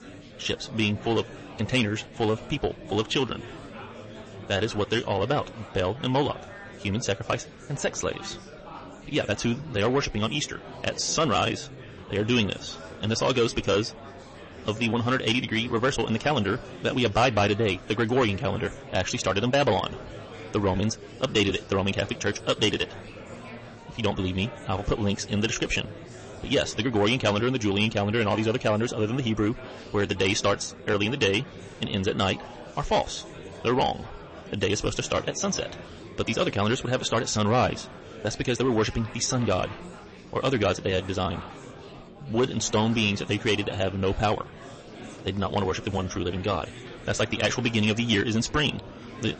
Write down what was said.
ships being full of containers, full of people, full of children. That is what they're all about. Bel and Moloch. Human sacrifice and sex slaves. But yeah, that's who they are worshiping on Easter. At sunrise. They are doing this. And this all goes because of the 180 degree reversal in the calendar that we abide by today. The Gregorian calendar actually started in Babylon. The Romans updated it, the Roman Catholic Church updated it. If you don't believe me, I will put links in the description. But yes, the Gregorian calendar and the Julian calendar and all these other calendars, other than the Hebrew, where the day starts early in the day and ends at night, are false. They're wrong. The day is supposed to start at sunset. But these other calendars would have it start at sunrise. That's because they were worshipping the sun god, or other gods that they had designed wood and stone beings that they created that have no power. They did not want to worship the one true living god. That's like the actual beginning of the year is in spring. The